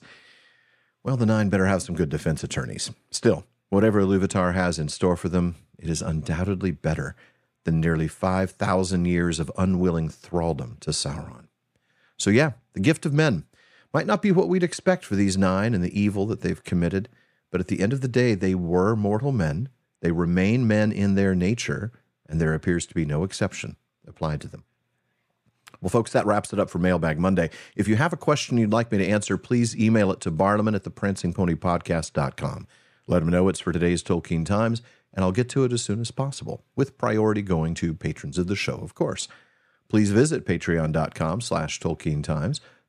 well, the nine better have some good defense attorneys. Still, whatever Luvatar has in store for them, it is undoubtedly better than nearly 5,000 years of unwilling thraldom to Sauron. So yeah, the gift of men might not be what we'd expect for these nine and the evil that they've committed but at the end of the day they were mortal men they remain men in their nature and there appears to be no exception applied to them. well folks that wraps it up for mailbag monday if you have a question you'd like me to answer please email it to Barlaman at let him know it's for today's tolkien times and i'll get to it as soon as possible with priority going to patrons of the show of course please visit patreon.com slash tolkien times.